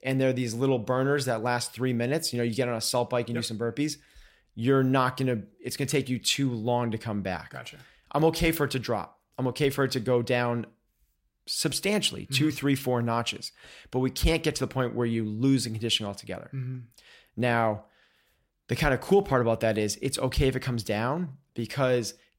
and there are these little burners that last three minutes, you know, you get on a salt bike and yep. do some burpees. You're not gonna. It's gonna take you too long to come back. Gotcha. I'm okay for it to drop. I'm okay for it to go down substantially, mm-hmm. two, three, four notches. But we can't get to the point where you lose the conditioning altogether. Mm-hmm. Now, the kind of cool part about that is it's okay if it comes down because